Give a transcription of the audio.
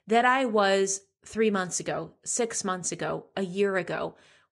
that I was three months ago, six months ago, a year ago,